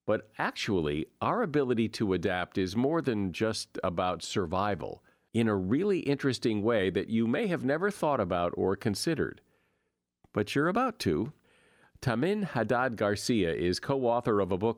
But actually, our ability to adapt is more than just about survival in a really interesting way that you may have never thought about or considered. But you're about to. Tamin Haddad Garcia is co-author of a book